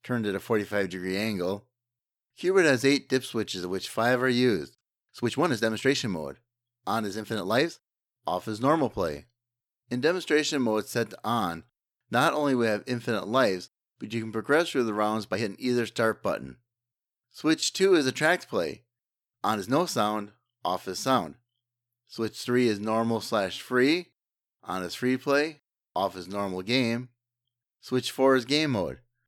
turned at a 45 degree angle. Cubit has eight dip switches, of which five are used. Switch one is demonstration mode. On is infinite life, off is normal play. In demonstration mode, set to on. Not only we have infinite lives, but you can progress through the rounds by hitting either start button. Switch two is a track play. On is no sound, off is sound. Switch three is normal slash free, on is free play, off is normal game. Switch four is game mode.